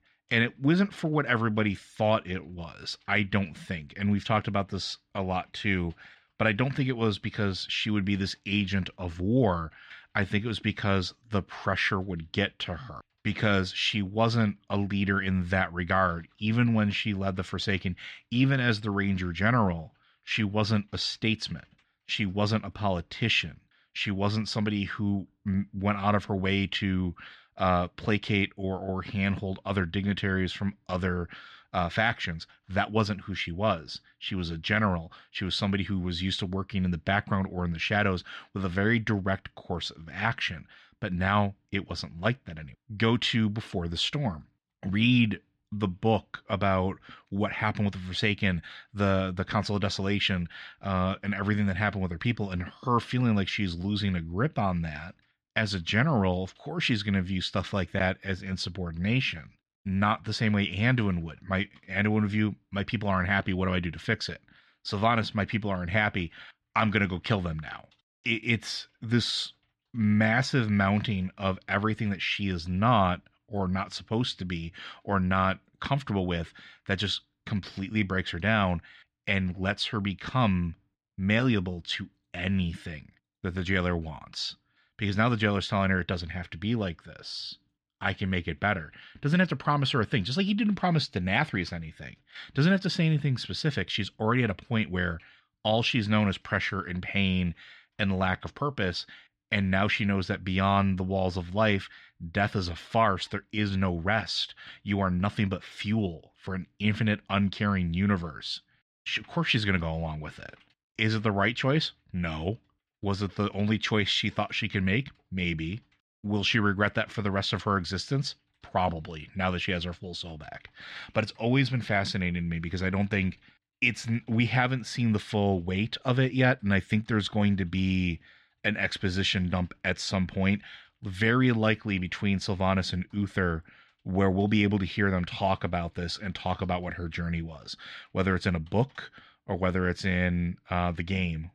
And it wasn't for what everybody thought it was, I don't think. And we've talked about this a lot too, but I don't think it was because she would be this agent of war. I think it was because the pressure would get to her, because she wasn't a leader in that regard. Even when she led the Forsaken, even as the Ranger General, she wasn't a statesman, she wasn't a politician. She wasn't somebody who went out of her way to uh, placate or or handhold other dignitaries from other uh, factions. That wasn't who she was. She was a general. She was somebody who was used to working in the background or in the shadows with a very direct course of action. But now it wasn't like that anymore. Go to before the storm. Read. The book about what happened with the Forsaken, the the Council of Desolation, uh, and everything that happened with her people, and her feeling like she's losing a grip on that. As a general, of course, she's going to view stuff like that as insubordination, not the same way Anduin would. My, Anduin would view, my people aren't happy. What do I do to fix it? Sylvanas, my people aren't happy. I'm going to go kill them now. It, it's this massive mounting of everything that she is not. Or not supposed to be, or not comfortable with, that just completely breaks her down and lets her become malleable to anything that the jailer wants. Because now the jailer's telling her it doesn't have to be like this. I can make it better. Doesn't have to promise her a thing. Just like he didn't promise Denathrius anything, doesn't have to say anything specific. She's already at a point where all she's known is pressure and pain and lack of purpose and now she knows that beyond the walls of life death is a farce there is no rest you are nothing but fuel for an infinite uncaring universe of course she's going to go along with it is it the right choice no was it the only choice she thought she could make maybe will she regret that for the rest of her existence probably now that she has her full soul back but it's always been fascinating to me because i don't think it's we haven't seen the full weight of it yet and i think there's going to be an exposition dump at some point, very likely between Sylvanas and Uther, where we'll be able to hear them talk about this and talk about what her journey was. Whether it's in a book or whether it's in uh, the game,